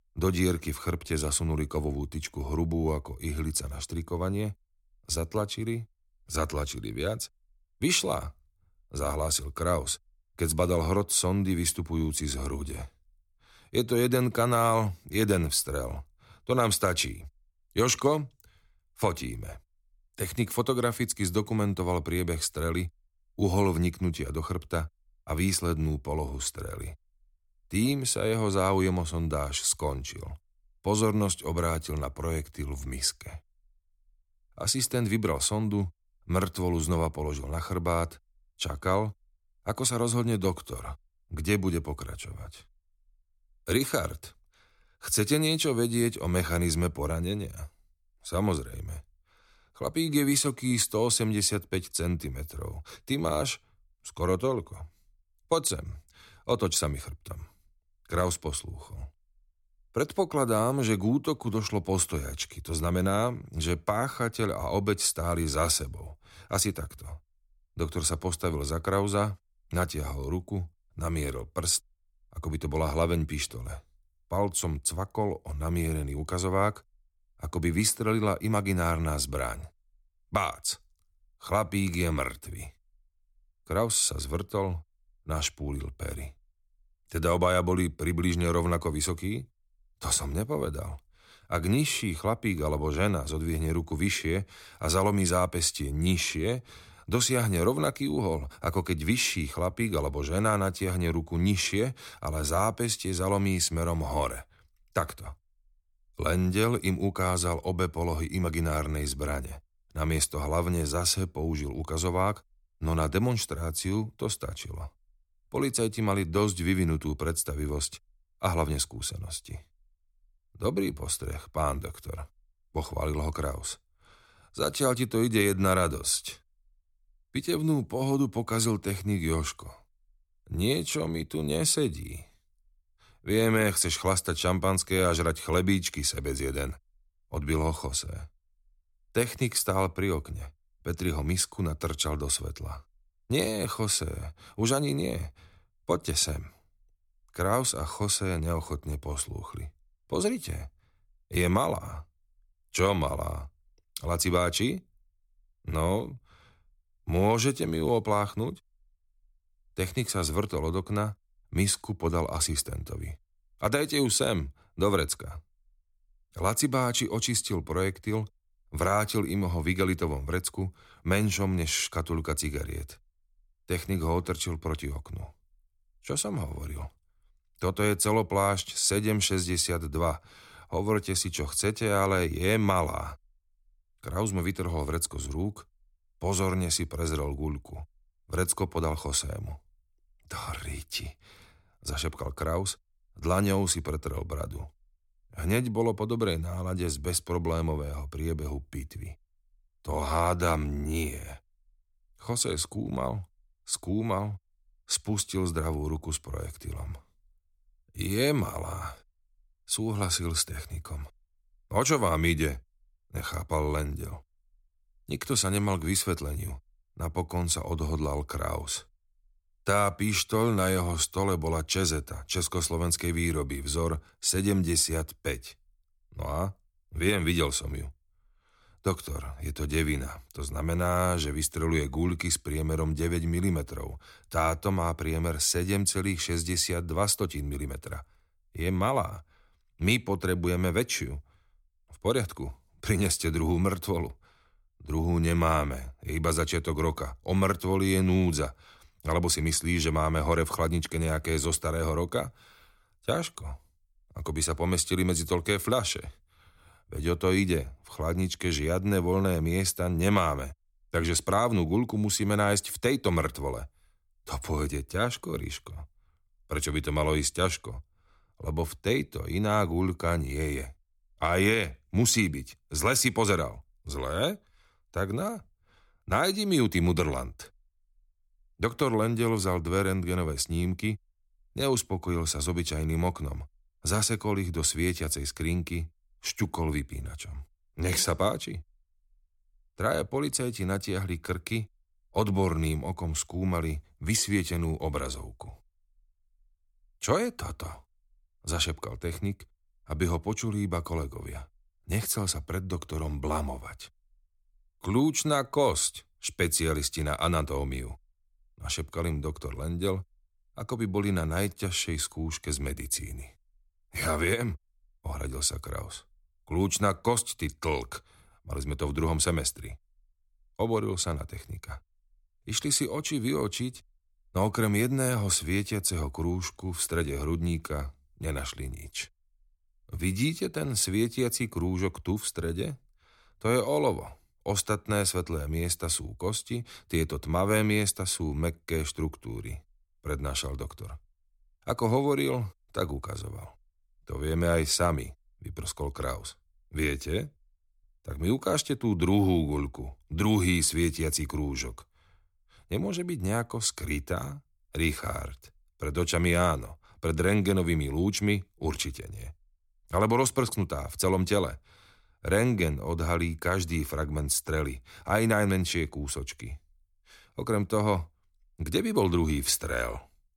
do dierky v chrbte zasunuli kovovú tyčku hrubú ako ihlica na štrikovanie, zatlačili, zatlačili viac, vyšla, zahlásil Kraus, keď zbadal hrot sondy vystupujúci z hrude. Je to jeden kanál, jeden vstrel. To nám stačí. Joško, fotíme. Technik fotograficky zdokumentoval priebeh strely, uhol vniknutia do chrbta a výslednú polohu strely. Tým sa jeho záujem o sondáž skončil. Pozornosť obrátil na projektil v miske. Asistent vybral sondu, mŕtvolu znova položil na chrbát, čakal, ako sa rozhodne doktor, kde bude pokračovať. Richard, chcete niečo vedieť o mechanizme poranenia? Samozrejme, Chlapík je vysoký 185 cm. Ty máš skoro toľko. Poď sem, otoč sa mi chrbtom. Kraus poslúchol. Predpokladám, že k útoku došlo postojačky. To znamená, že páchateľ a obeď stáli za sebou. Asi takto. Doktor sa postavil za Krauza, natiahol ruku, namieril prst, ako by to bola hlaveň pištole. Palcom cvakol o namierený ukazovák, ako by vystrelila imaginárna zbraň. Bác! Chlapík je mŕtvy. Kraus sa zvrtol, našpúlil pery. Teda obaja boli približne rovnako vysokí? To som nepovedal. Ak nižší chlapík alebo žena zodvihne ruku vyššie a zalomí zápestie nižšie, dosiahne rovnaký uhol, ako keď vyšší chlapík alebo žena natiahne ruku nižšie, ale zápestie zalomí smerom hore. Takto. Lendel im ukázal obe polohy imaginárnej zbrane. Namiesto hlavne zase použil ukazovák, no na demonstráciu to stačilo. Policajti mali dosť vyvinutú predstavivosť a hlavne skúsenosti. Dobrý postreh, pán doktor, pochválil ho Kraus. Zatiaľ ti to ide jedna radosť. Pitevnú pohodu pokazil technik Joško. Niečo mi tu nesedí. Vieme, chceš chlastať šampanské a žrať chlebíčky se bez jeden. Odbil ho Jose. Technik stál pri okne. Petri ho misku natrčal do svetla. Nie, Jose, už ani nie. Poďte sem. Kraus a Jose neochotne poslúchli. Pozrite, je malá. Čo malá? báči? No, môžete mi ju opláchnuť? Technik sa zvrtol od okna Misku podal asistentovi. A dajte ju sem, do vrecka. Lacibáči očistil projektil, vrátil im ho v igelitovom vrecku, menšom než škatulka cigariét. Technik ho otrčil proti oknu. Čo som hovoril? Toto je celoplášť 762. Hovorte si, čo chcete, ale je malá. Kraus mu vytrhol vrecko z rúk, pozorne si prezrel guľku. Vrecko podal chosému. Dory zašepkal Kraus, dlaňou si pretrel bradu. Hneď bolo po dobrej nálade z bezproblémového priebehu pitvy. To hádam nie. Chose skúmal, skúmal, spustil zdravú ruku s projektilom. Je malá, súhlasil s technikom. O čo vám ide? Nechápal Lendel. Nikto sa nemal k vysvetleniu. Napokon sa odhodlal Kraus. Tá pištoľ na jeho stole bola Čezeta, československej výroby vzor 75. No a? Viem, videl som ju. Doktor, je to devina. To znamená, že vystreluje guľky s priemerom 9 mm. Táto má priemer 7,62 mm. Je malá. My potrebujeme väčšiu. V poriadku. Prineste druhú mŕtvolu. Druhú nemáme. Je iba začiatok roka. O mŕtvoli je núdza. Alebo si myslíš, že máme hore v chladničke nejaké zo starého roka? Ťažko. Ako by sa pomestili medzi toľké fľaše. Veď o to ide. V chladničke žiadne voľné miesta nemáme. Takže správnu gulku musíme nájsť v tejto mŕtvole. To pôjde ťažko, Ríško. Prečo by to malo ísť ťažko? Lebo v tejto iná gulka nie je. A je. Musí byť. Zle si pozeral. Zle? Tak na. Nájdi mi ju, ty mudrland. Doktor Lendel vzal dve rentgenové snímky, neuspokojil sa s obyčajným oknom, zasekol ich do svietiacej skrinky, šťukol vypínačom. Nech sa páči. Traja policajti natiahli krky, odborným okom skúmali vysvietenú obrazovku. Čo je toto? Zašepkal technik, aby ho počuli iba kolegovia. Nechcel sa pred doktorom blamovať. Kľúčná kosť, špecialisti na anatómiu, Našepkal im doktor Lendel, ako by boli na najťažšej skúške z medicíny. Ja viem, ohradil sa Kraus. Kľúč na kosť, ty tlk. Mali sme to v druhom semestri. Oboril sa na technika. Išli si oči vyočiť, no okrem jedného svietiaceho krúžku v strede hrudníka nenašli nič. Vidíte ten svietiaci krúžok tu v strede? To je olovo, Ostatné svetlé miesta sú kosti, tieto tmavé miesta sú meké štruktúry, prednášal doktor. Ako hovoril, tak ukazoval. To vieme aj sami, vyproskol Kraus. Viete? Tak mi ukážte tú druhú guľku, druhý svietiací krúžok. Nemôže byť nejako skrytá? Richard, pred očami áno, pred rengenovými lúčmi určite nie. Alebo rozprsknutá v celom tele. Rengen odhalí každý fragment strely, aj najmenšie kúsočky. Okrem toho, kde by bol druhý vstrel?